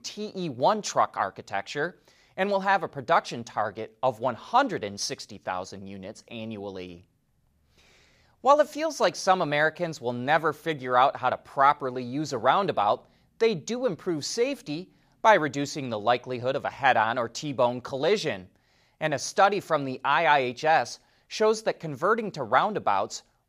TE1 truck architecture and will have a production target of 160,000 units annually. While it feels like some Americans will never figure out how to properly use a roundabout, they do improve safety by reducing the likelihood of a head on or T bone collision. And a study from the IIHS. Shows that converting to roundabouts